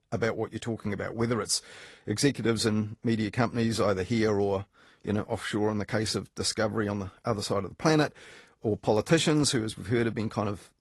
about what you're talking about, whether it's executives and media companies, either here or you know, offshore. In the case of Discovery, on the other side of the planet, or politicians, who, as we've heard, have been kind of